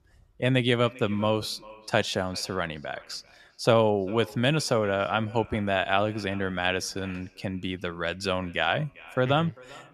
and they give up the most touchdowns to running backs. So with Minnesota, I'm hoping that Alexander Madison can be the red zone guy for them,